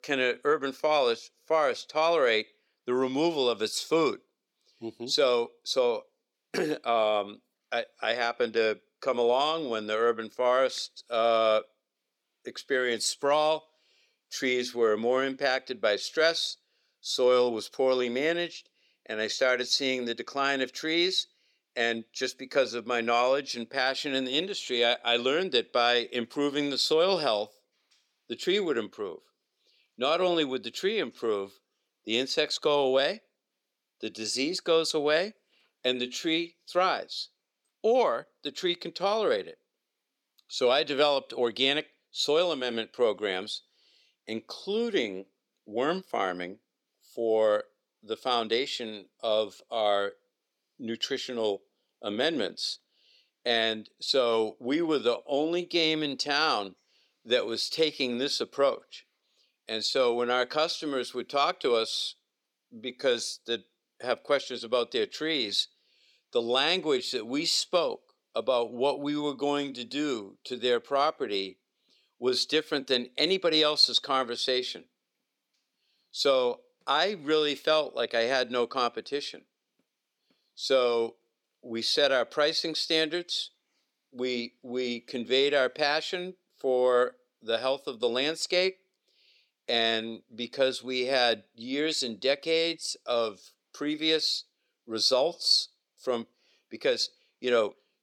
can an urban forest forest tolerate the removal of its food? Mm-hmm. So so. um, I happened to come along when the urban forest uh, experienced sprawl. Trees were more impacted by stress. Soil was poorly managed. And I started seeing the decline of trees. And just because of my knowledge and passion in the industry, I, I learned that by improving the soil health, the tree would improve. Not only would the tree improve, the insects go away, the disease goes away, and the tree thrives. Or the tree can tolerate it. So I developed organic soil amendment programs, including worm farming, for the foundation of our nutritional amendments. And so we were the only game in town that was taking this approach. And so when our customers would talk to us because they have questions about their trees, the language that we spoke about what we were going to do to their property was different than anybody else's conversation. So I really felt like I had no competition. So we set our pricing standards, we, we conveyed our passion for the health of the landscape, and because we had years and decades of previous results from because you know